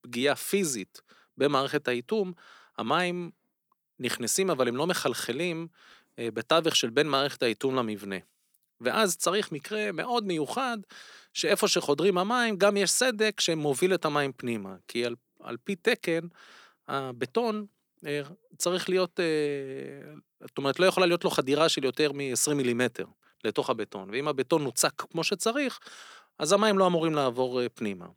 פגיעה פיזית במערכת האיתום, המים נכנסים אבל הם לא מחלחלים בתווך של בין מערכת האיתום למבנה. ואז צריך מקרה מאוד מיוחד, שאיפה שחודרים המים גם יש סדק שמוביל את המים פנימה, כי על, על פי תקן, הבטון, צריך להיות, uh, זאת אומרת לא יכולה להיות לו חדירה של יותר מ-20 מילימטר לתוך הבטון, ואם הבטון נוצק כמו שצריך, אז המים לא אמורים לעבור uh, פנימה.